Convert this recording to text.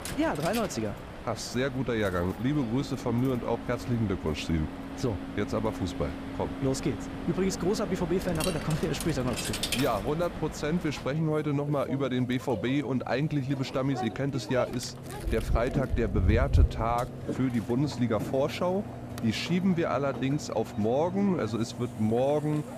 Ja, 93er. Krass, sehr guter Jahrgang. Liebe Grüße von mir und auch herzlichen Glückwunsch, Steven. So. Jetzt aber Fußball. Komm. Los geht's. Übrigens großer BVB-Fan, aber da kommen wir später noch zu. Ja, 100 Prozent. Wir sprechen heute nochmal über den BVB. Und eigentlich, liebe Stammis, ihr kennt es ja, ist der Freitag der bewährte Tag für die Bundesliga-Vorschau die schieben wir allerdings auf morgen, also es wird morgen